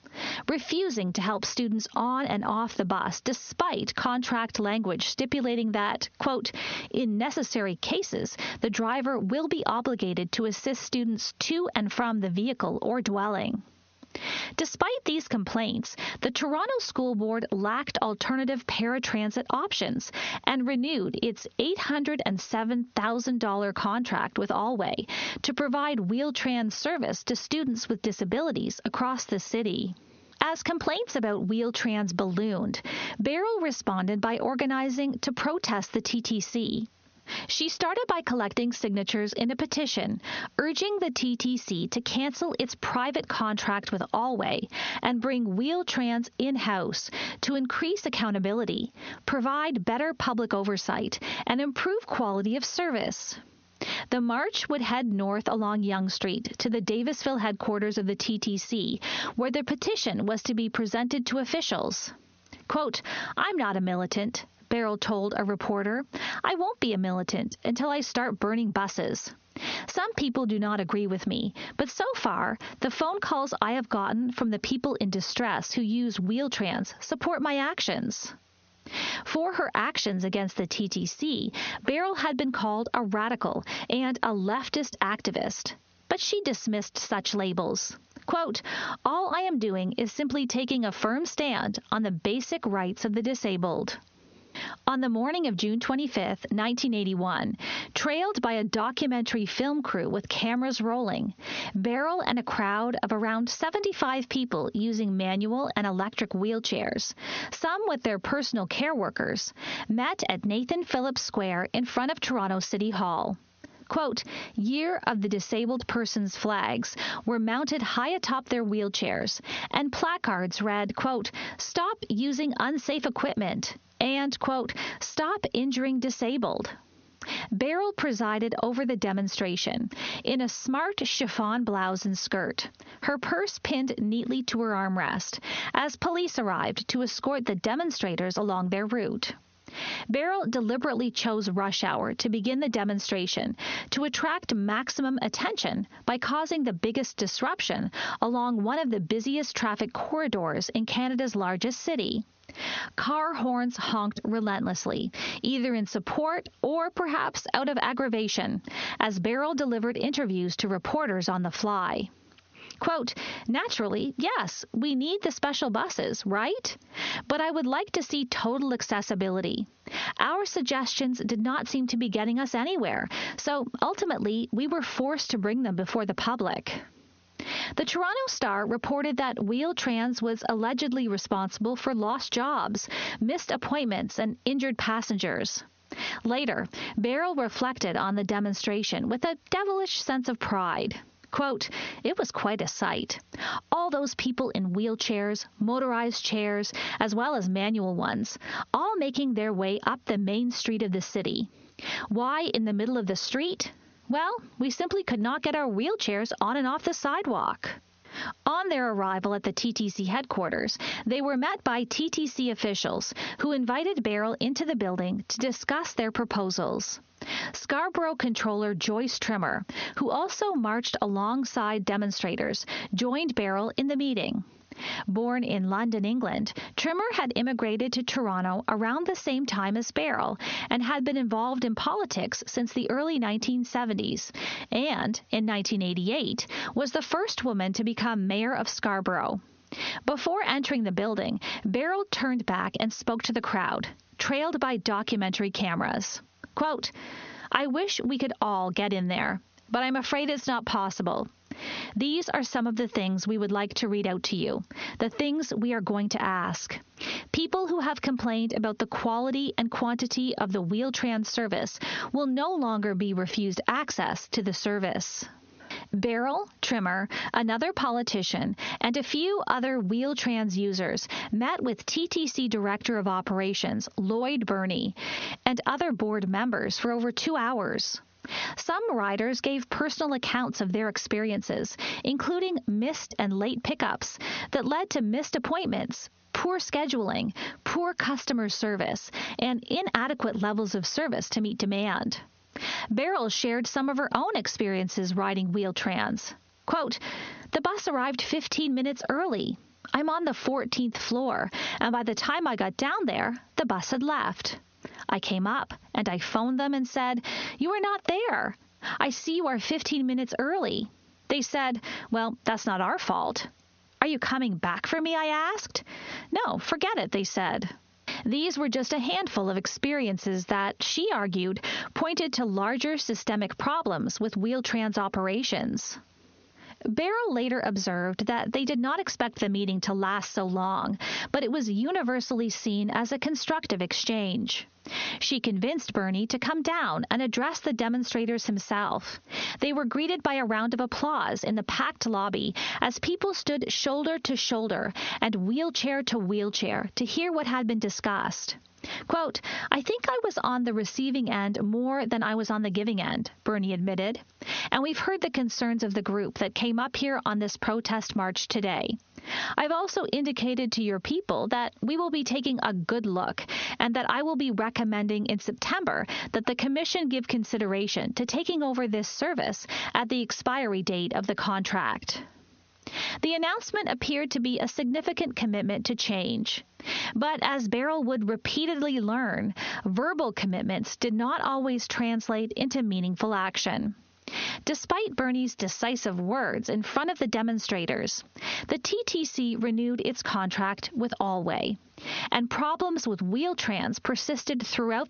refusing to help students on and off the bus despite contract language stipulating that quote in necessary cases the driver will be obligated to assist students to and from the vehicle or dwelling despite these complaints the toronto school board lacked alternative paratransit options and renewed its $807000 contract with alway to provide wheel trans service to students with disabilities across the city as complaints about WheelTrans ballooned, Beryl responded by organizing to protest the TTC. She started by collecting signatures in a petition, urging the TTC to cancel its private contract with Alway and bring Wheel Trans in-house to increase accountability, provide better public oversight, and improve quality of service the march would head north along young street to the davisville headquarters of the ttc where the petition was to be presented to officials. Quote, i'm not a militant Beryl told a reporter i won't be a militant until i start burning buses some people do not agree with me but so far the phone calls i have gotten from the people in distress who use wheel trans support my actions. For her actions against the TTC, Beryl had been called a radical and a leftist activist, but she dismissed such labels. Quote, All I am doing is simply taking a firm stand on the basic rights of the disabled. On the morning of June 25, 1981, trailed by a documentary film crew with cameras rolling, Beryl and a crowd of around 75 people using manual and electric wheelchairs, some with their personal care workers, met at Nathan Phillips Square in front of Toronto City Hall. Quote, Year of the Disabled Persons flags were mounted high atop their wheelchairs, and placards read, quote, Stop using unsafe equipment. And, quote, stop injuring disabled. Beryl presided over the demonstration in a smart chiffon blouse and skirt, her purse pinned neatly to her armrest, as police arrived to escort the demonstrators along their route. Beryl deliberately chose rush hour to begin the demonstration to attract maximum attention by causing the biggest disruption along one of the busiest traffic corridors in Canada's largest city. Car horns honked relentlessly, either in support or perhaps out of aggravation, as Beryl delivered interviews to reporters on the fly. Quote, Naturally, yes, we need the special buses, right? But I would like to see total accessibility. Our suggestions did not seem to be getting us anywhere, so ultimately we were forced to bring them before the public. The Toronto Star reported that wheel trans was allegedly responsible for lost jobs, missed appointments, and injured passengers. Later, Beryl reflected on the demonstration with a devilish sense of pride. Quote, it was quite a sight. All those people in wheelchairs, motorized chairs, as well as manual ones, all making their way up the main street of the city. Why in the middle of the street? Well, We simply could not get our wheelchairs on and off the sidewalk. On their arrival at the TTC headquarters, they were met by TTC officials who invited Beryl into the building to discuss their proposals. Scarborough controller Joyce Trimmer, who also marched alongside demonstrators, joined Beryl in the meeting born in london england trimmer had immigrated to toronto around the same time as beryl and had been involved in politics since the early nineteen seventies and in nineteen eighty eight was the first woman to become mayor of scarborough. before entering the building beryl turned back and spoke to the crowd trailed by documentary cameras quote i wish we could all get in there but i'm afraid it's not possible. These are some of the things we would like to read out to you, the things we are going to ask. People who have complained about the quality and quantity of the WheelTrans service will no longer be refused access to the service. Beryl, Trimmer, another politician, and a few other WheelTrans users met with TTC Director of Operations Lloyd Burney and other board members for over two hours. Some riders gave personal accounts of their experiences, including missed and late pickups, that led to missed appointments, poor scheduling, poor customer service, and inadequate levels of service to meet demand. Beryl shared some of her own experiences riding wheel trans. Quote, the bus arrived 15 minutes early. I'm on the 14th floor, and by the time I got down there, the bus had left. I came up. And I phoned them and said, "You are not there. I see you are fifteen minutes early." They said, "Well, that's not our fault." Are you coming back for me? I asked. "No, forget it," they said. These were just a handful of experiences that she argued pointed to larger systemic problems with Wheel Trans operations. Barrow later observed that they did not expect the meeting to last so long, but it was universally seen as a constructive exchange. She convinced Bernie to come down and address the demonstrators himself. They were greeted by a round of applause in the packed lobby as people stood shoulder to shoulder and wheelchair to wheelchair to hear what had been discussed. Quote, I think I was on the receiving end more than I was on the giving end, Bernie admitted. And we've heard the concerns of the group that came up here on this protest march today. I have also indicated to your people that we will be taking a good look and that I will be recommending in September that the commission give consideration to taking over this service at the expiry date of the contract. The announcement appeared to be a significant commitment to change, but as beryl would repeatedly learn, verbal commitments did not always translate into meaningful action. Despite Bernie's decisive words in front of the demonstrators, the TTC renewed its contract with Alway, and problems with wheel trans persisted throughout